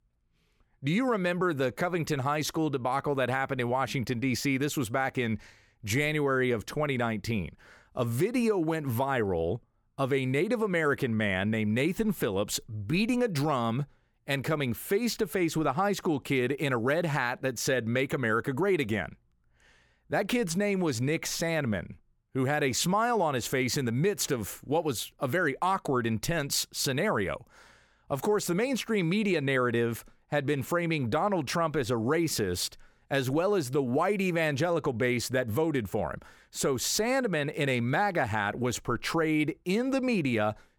3:12. Do you remember the Covington High School debacle that happened in Washington D.C.? This was back in January of 2019, a video went viral of a Native American man named Nathan Phillips beating a drum and coming face to face with a high school kid in a red hat that said, Make America Great Again. That kid's name was Nick Sandman, who had a smile on his face in the midst of what was a very awkward, intense scenario. Of course, the mainstream media narrative had been framing Donald Trump as a racist. As well as the white evangelical base that voted for him. So Sandman in a MAGA hat was portrayed in the media